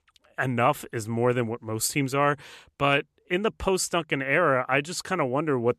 enough is more than what most teams are but in the post Duncan era, I just kind of wonder what